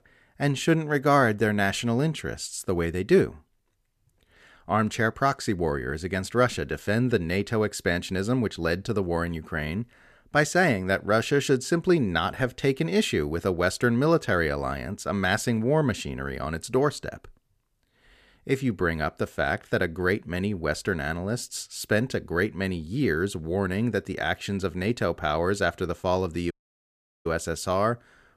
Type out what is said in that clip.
and shouldn't regard their national interests the way they do. Armchair proxy warriors against Russia defend the NATO expansionism which led to the war in Ukraine. By saying that Russia should simply not have taken issue with a Western military alliance amassing war machinery on its doorstep. If you bring up the fact that a great many Western analysts spent a great many years warning that the actions of NATO powers after the fall of the USSR